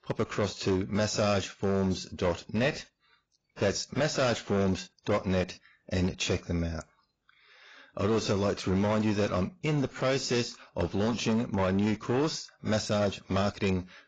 pop across to massageforms.net. That's massageforms.net and check them out. I'd also like to remind you that I'm in the process of launching my new course, Massage Marketing